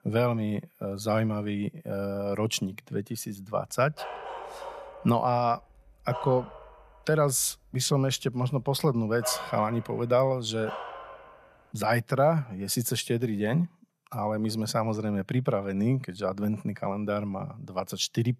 veľmi zaujímavý ročník 2020. No a ako teraz by som ešte možno poslednú vec, Chalani povedal, že zajtra je síce štedrý deň ale my sme samozrejme pripravení, keďže adventný kalendár má 24